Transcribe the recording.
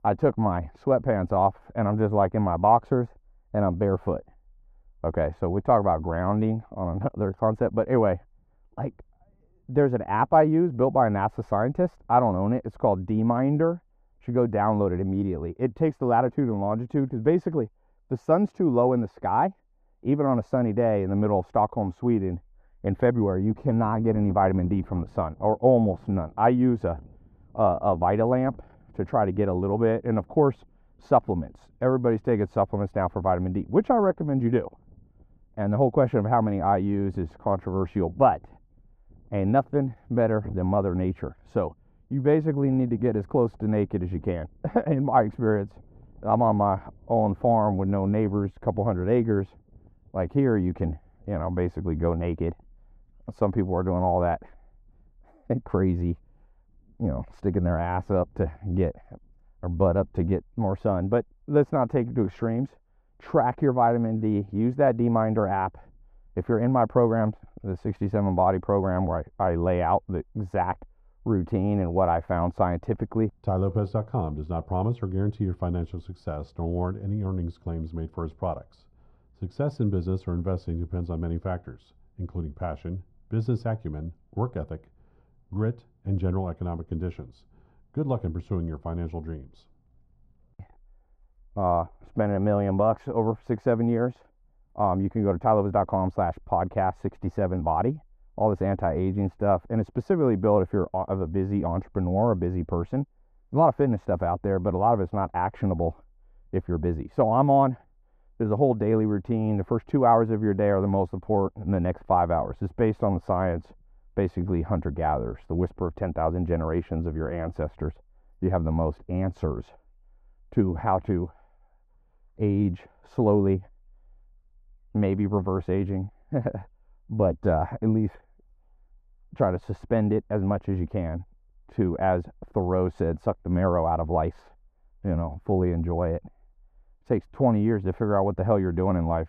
i took my sweatpants off and i'm just like in my boxers and i'm barefoot okay so we talk about grounding on another concept but anyway like there's an app i use built by a nasa scientist i don't own it it's called d-minder should go download it immediately it takes the latitude and longitude because basically the sun's too low in the sky. Even on a sunny day in the middle of Stockholm, Sweden in February, you cannot get any vitamin D from the sun or almost none. I use a, a a vita lamp to try to get a little bit and of course supplements. Everybody's taking supplements now for vitamin D, which I recommend you do. And the whole question of how many I use is controversial, but ain't nothing better than mother nature. So, you basically need to get as close to naked as you can in my experience i'm on my own farm with no neighbors couple hundred acres like here you can you know basically go naked some people are doing all that crazy you know sticking their ass up to get or butt up to get more sun but let's not take it to extremes track your vitamin d use that d-minder app if you're in my programs the 67 body program where i, I lay out the exact Routine and what I found scientifically. Tylopez.com does not promise or guarantee your financial success nor warrant any earnings claims made for his products. Success in business or investing depends on many factors, including passion, business acumen, work ethic, grit, and general economic conditions. Good luck in pursuing your financial dreams. Uh, spending a million bucks over six seven years. Um, you can go to tylopez.com/slash/podcast67body. All this anti aging stuff. And it's specifically built if you're of a busy entrepreneur, a busy person. There's a lot of fitness stuff out there, but a lot of it's not actionable if you're busy. So I'm on, there's a whole daily routine. The first two hours of your day are the most important in the next five hours. It's based on the science, basically hunter gatherers, the whisper of 10,000 generations of your ancestors. You have the most answers to how to age slowly, maybe reverse aging, but uh, at least try to suspend it as much as you can to as thoreau said suck the marrow out of lice you know fully enjoy it it takes 20 years to figure out what the hell you're doing in